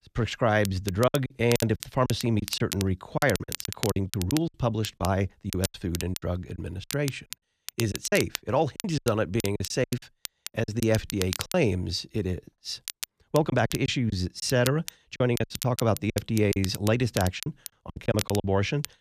Prescribes the drug, and if the pharmacy meets certain requirements according to rules published by the U.S. Food and Drug Administration, is it safe? It all hinges on it being as safe as the FDA claims it is. Welcome back to Issues, etc. Joining us to talk about the FDA's latest action on chemical abortion,